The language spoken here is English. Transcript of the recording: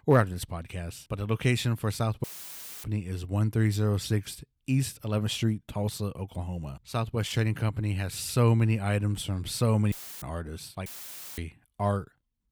We're after this podcast, but the location for Southwest Company is one three zero six East Eleventh Street, Tulsa, Oklahoma. Southwest Trading Company has so many items from so many different artists, like jewelry, art,